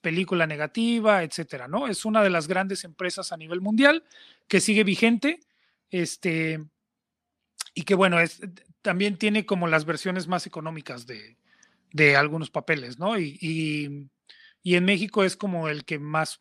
película negativa, etcétera, ¿no? Es una de las grandes empresas a nivel mundial que sigue vigente. Este, y que, bueno, es, también tiene como las versiones más económicas de de algunos papeles, ¿no? Y, y, y en México es como el que más